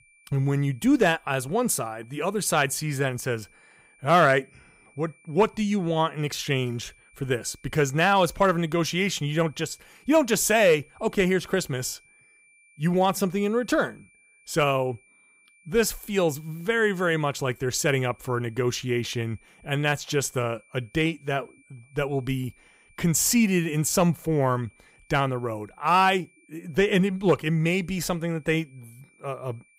And when you do that as one side, the other side sees that and says, "All right, what what do you want in exchange for this?" Because now, as part of a negotiation, you don't just you don't just say, "Okay, here's Christmas." You want something in return. So, this feels very, very much like they're setting up for a negotiation, and that's just a, a date that that will be conceded in some form down the road. I they and look, it may be something that they a, a,